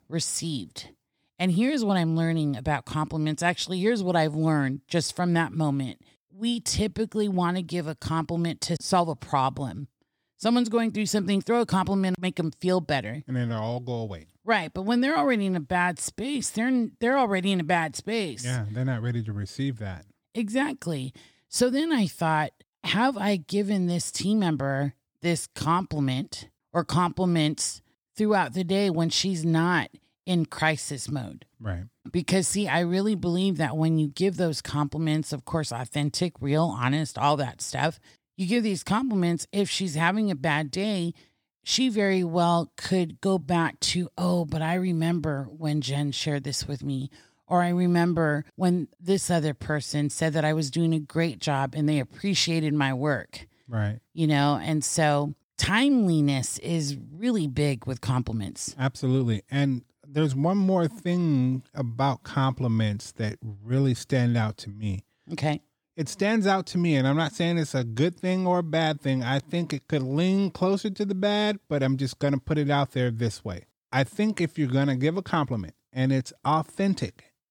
received. And here's what I'm learning about compliments. Actually, here's what I've learned just from that moment. We typically want to give a compliment to solve a problem. Someone's going through something. Throw a compliment, make them feel better, and then they will all go away, right? But when they're already in a bad space, they're they're already in a bad space. Yeah, they're not ready to receive that exactly. So then I thought, have I given this team member this compliment or compliments throughout the day when she's not in crisis mode, right? Because see, I really believe that when you give those compliments, of course, authentic, real, honest, all that stuff you give these compliments if she's having a bad day she very well could go back to oh but i remember when jen shared this with me or i remember when this other person said that i was doing a great job and they appreciated my work right you know and so timeliness is really big with compliments absolutely and there's one more thing about compliments that really stand out to me okay it stands out to me and i'm not saying it's a good thing or a bad thing i think it could lean closer to the bad but i'm just going to put it out there this way i think if you're going to give a compliment and it's authentic